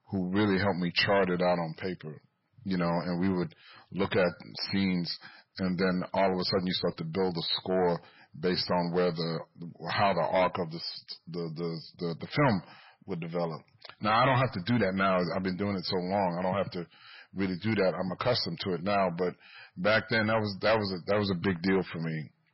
who really helped me chart it out on paper. You know, and we would look at scenes, and then all of a sudden you start to build a score based on where the how the arc of the the the, the film would develop. Now I don't have to do that now. I've been doing it so long I don't have to really do that. I'm accustomed to it now. But back then that was that was a that was a big deal for me.